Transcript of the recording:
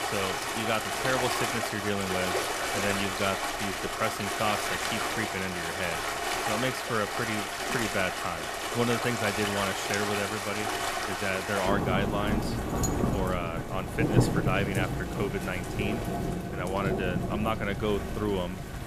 So you got this terrible sickness you're dealing with and then you've got these depressing thoughts that keep creeping into your head. So it makes for a pretty pretty bad time. One of the things I did want to share with everybody is that there are guidelines for uh on fitness for diving after COVID-19 and I wanted to I'm not going to go through them,